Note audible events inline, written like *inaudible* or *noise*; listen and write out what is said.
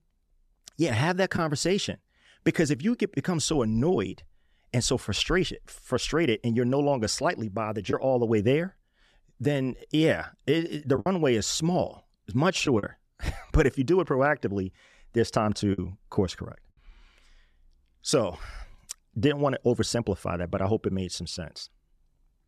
yeah have that conversation because if you get become so annoyed and so frustrated, frustrated, and you're no longer slightly bothered, you're all the way there, then yeah, it, it, the runway is small, it's much shorter. *laughs* but if you do it proactively, there's time to course correct. So didn't want to oversimplify that, but I hope it made some sense.